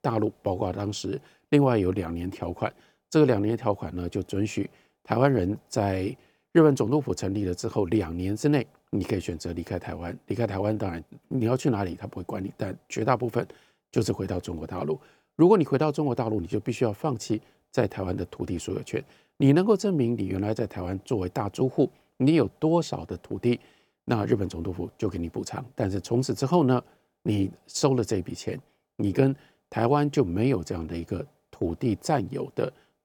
大陆，包括当时另外有两年条款，这个两年条款呢，就准许。台湾人在日本总督府成立了之后，两年之内，你可以选择离开台湾。离开台湾，当然你要去哪里，他不会管你。但绝大部分就是回到中国大陆。如果你回到中国大陆，你就必须要放弃在台湾的土地所有权。你能够证明你原来在台湾作为大租户，你有多少的土地，那日本总督府就给你补偿。但是从此之后呢，你收了这笔钱，你跟台湾就没有这样的一个土地占有的